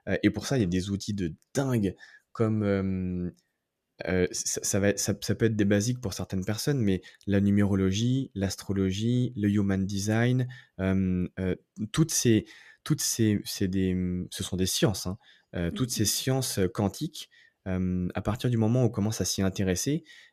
euh, et pour ça il y a des outils de dingue, comme euh, euh, ça, ça, va, ça, ça peut être des basiques pour certaines personnes, mais la numérologie, l'astrologie, le human design, euh, euh, toutes ces... toutes ces... ces des, ce sont des sciences, hein, euh, oui. toutes ces sciences quantiques, euh, à partir du moment où on commence à s'y intéresser,